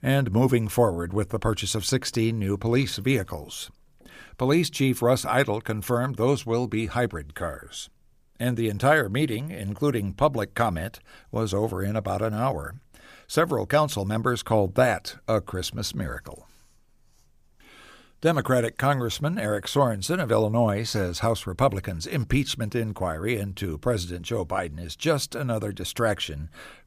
and moving forward with the purchase of 16 new police vehicles. Police Chief Russ Idle confirmed those will be hybrid cars. And the entire meeting, including public comment, was over in about an hour. Several council members called that a Christmas miracle. Democratic Congressman Eric Sorensen of Illinois says House Republicans' impeachment inquiry into President Joe Biden is just another distraction